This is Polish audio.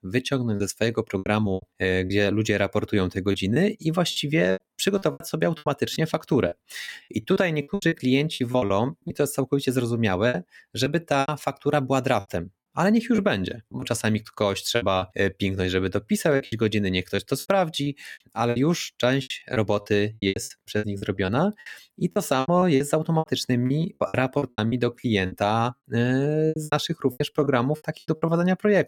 wyciągnąć ze swojego programu, gdzie ludzie raportują te godziny i właściwie przygotować sobie automatycznie fakturę. I tutaj niektórzy klienci wolą, i to jest całkowicie zrozumiałe, żeby ta faktura była draftem. Ale niech już będzie, bo czasami ktoś trzeba pięknąć, żeby dopisał jakieś godziny, niech ktoś to sprawdzi, ale już część roboty jest przez nich zrobiona. I to samo jest z automatycznymi raportami do klienta z naszych również programów takich do prowadzenia